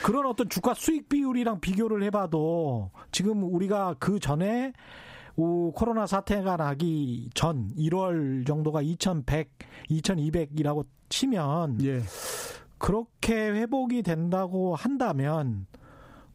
그런 어떤 주가 수익 비율이랑 비교를 해봐도, 지금 우리가 그 전에, 코로나 사태가 나기 전, 1월 정도가 2100, 2200이라고 치면, 예. 그렇게 회복이 된다고 한다면,